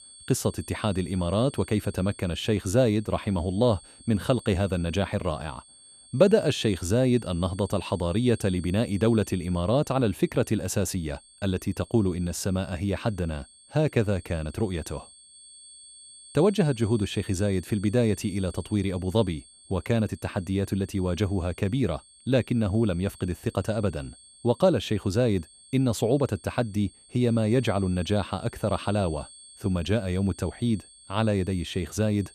قصة اتحاد الإمارات وكيف تمكن الشيخ زايد رحمه الله من خلق هذا النجاح الرائع. بدأ الشيخ زايد النهضة الحضارية لبناء دولة الإمارات على الفكرة الأساسية التي تقول إن السماء هي حدنا، هكذا كانت رؤيته. توجهت جهود الشيخ زايد في البداية إلى تطوير أبو ظبي، وكانت التحديات التي واجهوها كبيرة. لكنه لم يفقد الثقه ابدا وقال الشيخ زايد ان صعوبه التحدي هي ما يجعل النجاح اكثر حلاوه ثم جاء يوم التوحيد على يدي الشيخ زايد